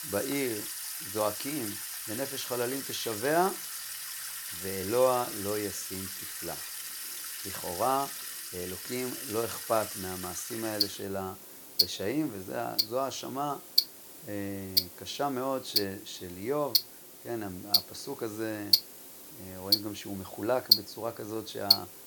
בעיר זועקים בנפש חללים תשווע ואלוה לא ישים תפלא. לכאורה, אלוקים לא אכפת מהמעשים האלה של הרשעים, וזו האשמה קשה מאוד ש, של איוב. כן, הפסוק הזה, רואים גם שהוא מחולק בצורה כזאת,